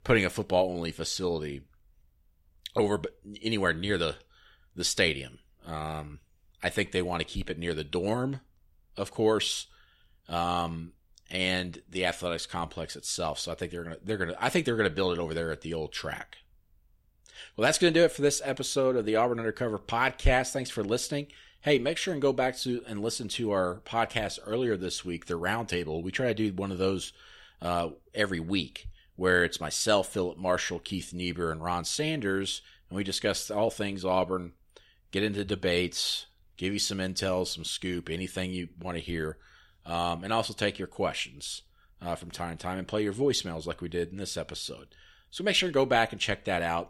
putting a football-only facility over anywhere near the the stadium. Um, I think they want to keep it near the dorm. Of course, um, and the athletics complex itself. So I think they're gonna, they're gonna, I think they're gonna build it over there at the old track. Well, that's gonna do it for this episode of the Auburn Undercover Podcast. Thanks for listening. Hey, make sure and go back to and listen to our podcast earlier this week. The roundtable. We try to do one of those uh, every week where it's myself, Philip Marshall, Keith Niebuhr, and Ron Sanders, and we discuss all things Auburn. Get into debates. Give you some intel, some scoop, anything you want to hear. Um, and also take your questions uh, from time to time and play your voicemails like we did in this episode. So make sure to go back and check that out.